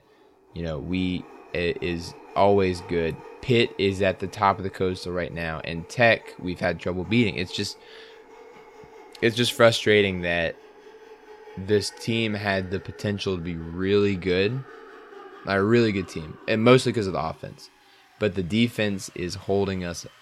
you know we it is always good Pitt is at the top of the coastal right now, and tech we've had trouble beating. It's just it's just frustrating that this team had the potential to be really good. A really good team. And mostly because of the offense. But the defense is holding us